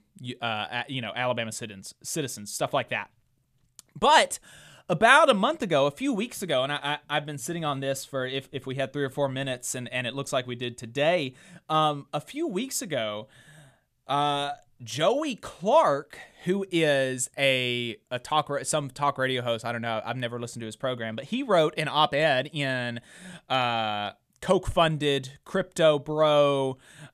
uh, you know Alabama citizens citizens stuff like that, but. About a month ago, a few weeks ago, and I, I, I've i been sitting on this for if, if we had three or four minutes, and, and it looks like we did today. Um, a few weeks ago, uh, Joey Clark, who is a, a talk, some talk radio host, I don't know, I've never listened to his program, but he wrote an op ed in uh, Coke funded Crypto Bro, uh,